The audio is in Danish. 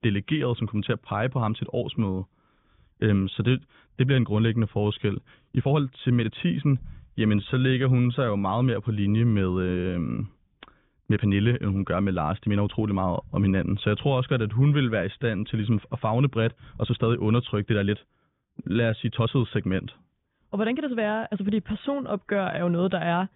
delegerede, som kommer til at pege på ham til et årsmøde. Øhm, så det, det, bliver en grundlæggende forskel. I forhold til Mette Thiesen, jamen, så ligger hun sig jo meget mere på linje med, øhm, med Pernille, end hun gør med Lars. De minder utrolig meget om hinanden. Så jeg tror også godt, at hun vil være i stand til ligesom at fagne bredt, og så stadig undertrykke det der lidt, lad os sige, tosset segment. Og hvordan kan det så være? Altså, fordi personopgør er jo noget, der er